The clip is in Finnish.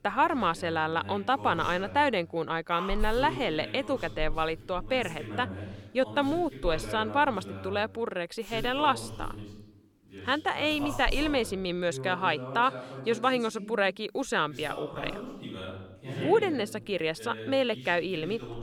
harmaaselällä on tapana aina täydenkuun aikaan mennä lähelle etukäteen valittua perhettä, jotta muuttuessaan varmasti tulee purreeksi heidän lastaan. Häntä ei mitä ilmeisimmin myöskään haittaa, jos vahingossa pureekin useampia uhreja. Kuudennessa kirjassa meille käy ilmi,